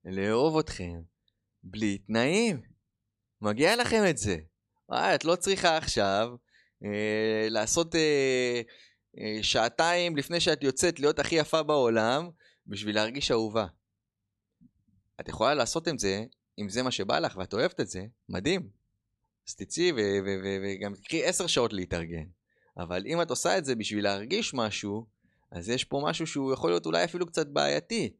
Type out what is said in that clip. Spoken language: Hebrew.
לאהוב אתכם, בלי תנאים. מגיע לכם את זה. אה, את לא צריכה עכשיו אה, לעשות אה, אה, שעתיים לפני שאת יוצאת להיות הכי יפה בעולם, בשביל להרגיש אהובה. את יכולה לעשות עם זה, אם זה מה שבא לך ואת אוהבת את זה, מדהים. אז תצאי ו- ו- ו- וגם תקחי עשר שעות להתארגן. אבל אם את עושה את זה בשביל להרגיש משהו, אז יש פה משהו שהוא יכול להיות אולי אפילו קצת בעייתי.